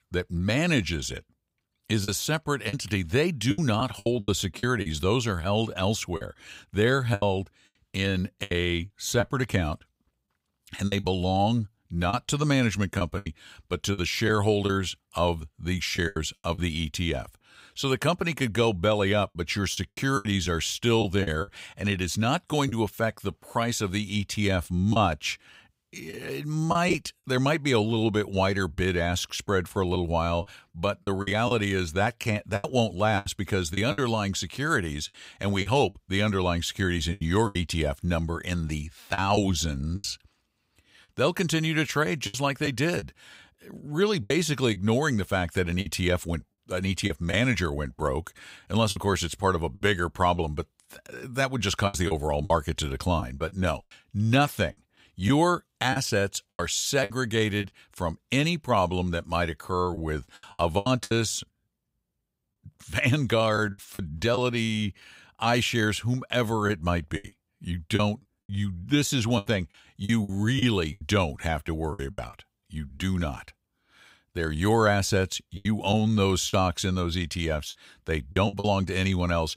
that manages it is a separate entity. They do not hold the securities. Those are held elsewhere. They're held in a separate account and they belong not to the management company, but to the shareholders of the shares of the ETF. So the company could go belly up, but your securities are still there and it is not going to affect the price of the ETF much. It might, there might be a little bit wider bid ask spread for a little while, but the reality is that can't, that won't last because the underlying securities, and we hope the underlying securities in your ETF number in the thousands, they'll continue to trade just like they did. Really basically ignoring the fact that an ETF went, an ETF manager went broke, unless of course it's part of a bigger problem, but th- that would just cause the overall market to decline. But no, nothing your assets are segregated from any problem that might occur with avantis vanguard fidelity ishares whomever it might be you don't you this is one thing you really don't have to worry about you do not they're your assets. You own those stocks in those ETFs. They don't belong to anyone else,